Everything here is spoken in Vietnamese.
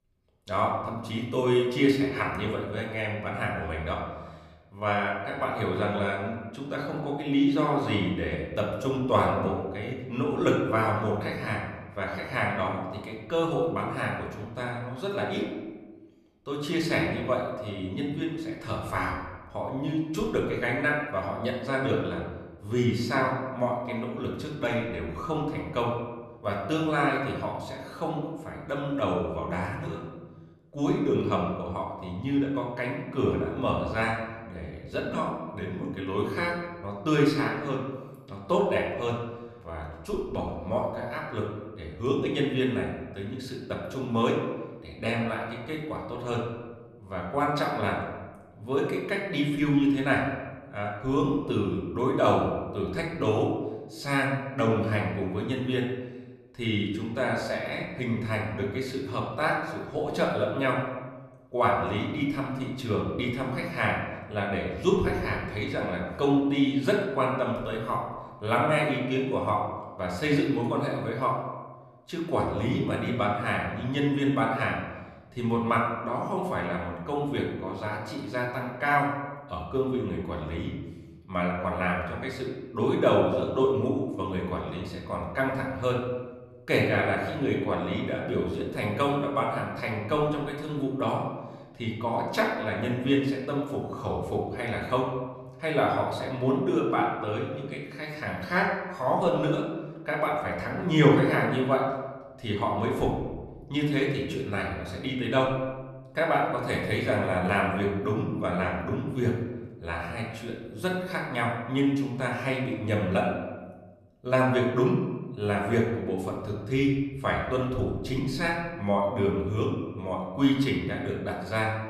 Đó, thậm chí tôi chia sẻ hẳn như vậy với anh em bán hàng của mình đó. Và các bạn hiểu rằng là chúng ta không có cái lý do gì để tập trung toàn bộ cái nỗ lực vào một khách hàng. Và khách hàng đó thì cái cơ hội bán hàng của chúng ta nó rất là ít. Tôi chia sẻ như vậy thì nhân viên họ sẽ thở phào Họ như chút được cái gánh nặng và họ nhận ra được là vì sao mọi cái nỗ lực trước đây đều không thành công. Và tương lai thì họ sẽ không phải đâm đầu vào đá nữa. Cuối đường hầm của họ thì như đã có cánh cửa đã mở ra để dẫn họ đến một cái lối khác, nó tươi sáng hơn, nó tốt đẹp hơn và chút bỏ mọi cái áp lực để hướng cái nhân viên này tới những sự tập trung mới để đem lại cái kết quả tốt hơn. Và quan trọng là với cái cách đi phiêu như thế này, hướng từ đối đầu, từ thách đố sang đồng hành cùng với nhân viên thì chúng ta sẽ hình thành được cái sự hợp tác, sự hỗ trợ lẫn nhau. Quản lý đi thăm thị trường, đi thăm khách hàng là để giúp khách hàng thấy rằng là công ty rất quan tâm tới họ, lắng nghe ý kiến của họ và xây dựng mối quan hệ với họ. Chứ quản lý mà đi bán hàng như nhân viên bán hàng thì một mặt đó không phải là một công việc có giá trị gia tăng cao ở cương vị người quản lý, mà là còn làm cho cái sự đối đầu giữa đội ngũ và người quản lý sẽ còn căng thẳng hơn kể cả là khi người quản lý đã biểu diễn thành công đã bán hàng thành công trong cái thương vụ đó thì có chắc là nhân viên sẽ tâm phục khẩu phục hay là không hay là họ sẽ muốn đưa bạn tới những cái khách hàng khác khó hơn nữa các bạn phải thắng nhiều khách hàng như vậy thì họ mới phục như thế thì chuyện này nó sẽ đi tới đâu các bạn có thể thấy rằng là làm việc đúng và làm đúng việc là hai chuyện rất khác nhau nhưng chúng ta hay bị nhầm lẫn làm việc đúng là việc của bộ phận thực thi phải tuân thủ chính xác mọi đường hướng, mọi quy trình đã được đặt ra.